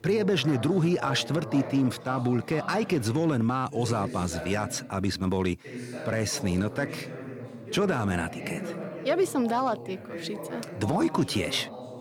priebežne druhý a štvrtý tým v tabuľke, aj keď Zvolen má o zápas viac, aby sme boli presní. No tak, čo dáme na tiket? Ja by som dala tie košice. Dvojku tiež